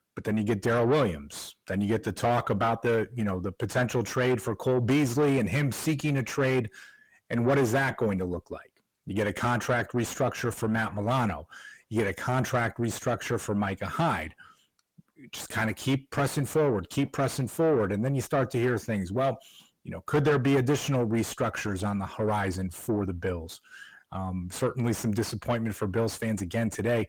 but then you get Daryl Williams. Then you get the talk about the, you know, the potential trade for Cole Beasley and him seeking a trade. And what is that going to look like? You get a contract restructure for Matt Milano. You get a contract restructure for Micah Hyde. You just kind of keep pressing forward, keep pressing forward. And then you start to hear things. Well, you know, could there be additional restructures on the horizon for the Bills? Um, certainly, some disappointment for Bills fans again today.